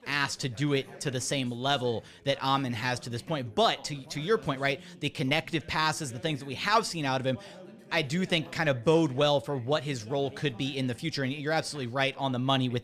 asked to do it to the same level that amin has to this point but to to your point right the connective passes the things that we have seen out of him i do think kind of bode well for what his role could be in the future and you're absolutely right on the money